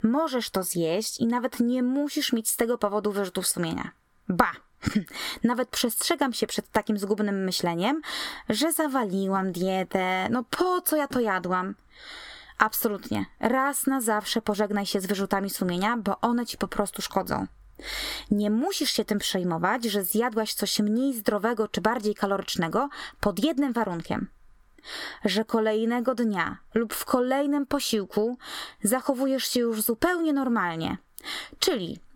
Możesz to zjeść i nawet nie musisz mieć z tego powodu wyrzutów sumienia. Ba! nawet przestrzegam się przed takim zgubnym myśleniem, że zawaliłam dietę. No po co ja to jadłam? Absolutnie. Raz na zawsze pożegnaj się z wyrzutami sumienia, bo one ci po prostu szkodzą. Nie musisz się tym przejmować, że zjadłaś coś mniej zdrowego czy bardziej kalorycznego, pod jednym warunkiem, że kolejnego dnia lub w kolejnym posiłku zachowujesz się już zupełnie normalnie. Czyli